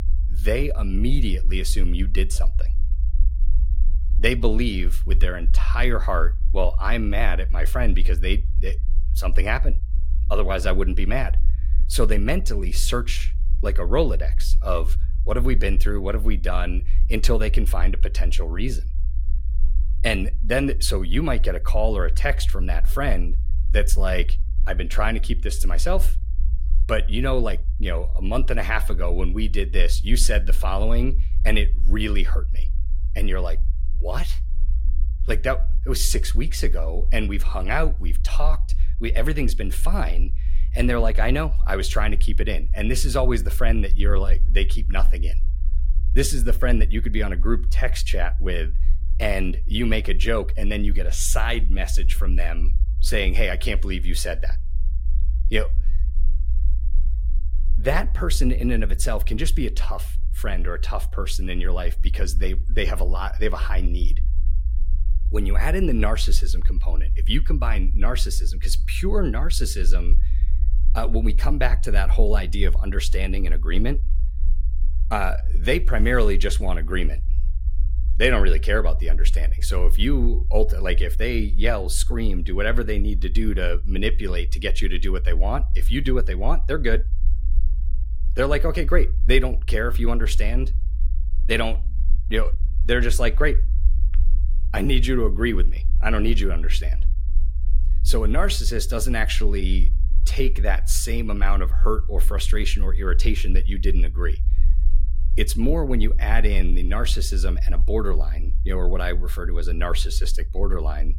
they immediately assume you did something. They believe with their entire heart, well, I'm mad at my friend because they, they, something happened. Otherwise, I wouldn't be mad. So they mentally search like a Rolodex of what have we been through? What have we done until they can find a potential reason. And then, so you might get a call or a text from that friend that's like, I've been trying to keep this to myself, but you know, like, you know, a month and a half ago when we did this, you said the following and it really hurt me. And you're like, what? Like that, it was six weeks ago and we've hung out, we've talked, we, everything's been fine. And they're like, I know, I was trying to keep it in. And this is always the friend that you're like, they keep nothing in. This is the friend that you could be on a group text chat with. And you make a joke, and then you get a side message from them saying, "Hey, I can't believe you said that." You know, that person in and of itself can just be a tough friend or a tough person in your life because they they have a lot. They have a high need. When you add in the narcissism component, if you combine narcissism, because pure narcissism, uh, when we come back to that whole idea of understanding and agreement, uh, they primarily just want agreement. They don't really care about the understanding. So, if you, ulti- like, if they yell, scream, do whatever they need to do to manipulate to get you to do what they want, if you do what they want, they're good. They're like, okay, great. They don't care if you understand. They don't, you know, they're just like, great. I need you to agree with me. I don't need you to understand. So, a narcissist doesn't actually take that same amount of hurt or frustration or irritation that you didn't agree. It's more when you add in the narcissism and a borderline, you know, or what I refer to as a narcissistic borderline.